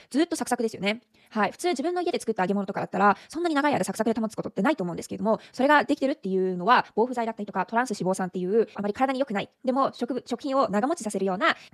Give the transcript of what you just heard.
物ずっササクサクですよね、はい、普通自分の家で作った揚げ物とかだったらそんなに長い間サクサクで保つことってないと思うんですけれどもそれができてるっていうのは防腐剤だったりとかトランス脂肪酸っていうあまり体によくない。でも食,物食品を長持ちさせるような